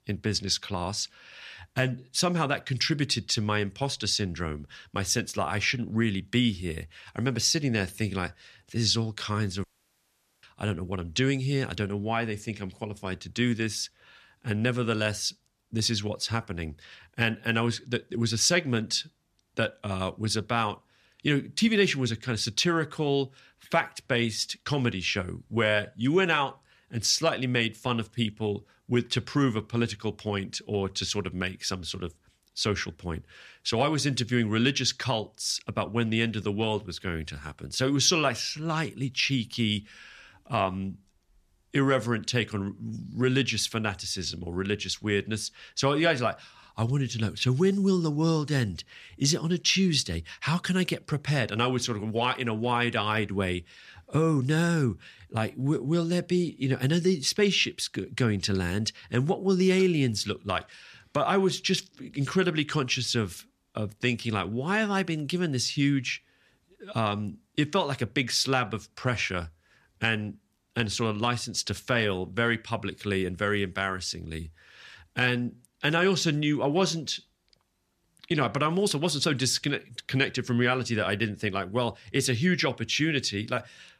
in business class. And somehow that contributed to my imposter syndrome, my sense like I shouldn't really be here. I remember sitting there thinking like this is all kinds of I don't know what I'm doing here. I don't know why they think I'm qualified to do this. And nevertheless, this is what's happening. And and I was th- it was a segment that uh, was about you know TV Nation was a kind of satirical, fact based comedy show where you went out and slightly made fun of people with to prove a political point or to sort of make some sort of social point so i was interviewing religious cults about when the end of the world was going to happen so it was sort of like slightly cheeky um, irreverent take on r- religious fanaticism or religious weirdness so the guy's like i wanted to know so when will the world end is it on a tuesday how can i get prepared and i was sort of in a wide-eyed way Oh no! Like, w- will there be, you know? and Are the spaceships go- going to land? And what will the aliens look like? But I was just incredibly conscious of of thinking, like, why have I been given this huge? um It felt like a big slab of pressure, and and sort of license to fail very publicly and very embarrassingly. And and I also knew I wasn't, you know. But I'm also wasn't so disconnected from reality that I didn't think, like, well, it's a huge opportunity, like.